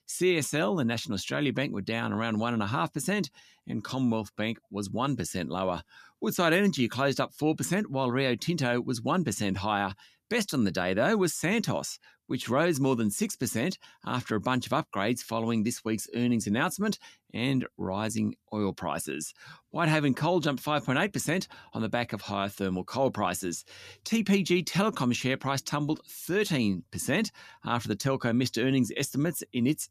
csl the national australia bank were down around 1.5% and commonwealth bank was 1% lower woodside energy closed up 4% while rio tinto was 1% higher best on the day though was santos which rose more than 6% after a bunch of upgrades following this week's earnings announcement and rising oil prices. Whitehaven Coal jumped 5.8% on the back of higher thermal coal prices. TPG Telecom share price tumbled 13% after the telco missed earnings estimates in its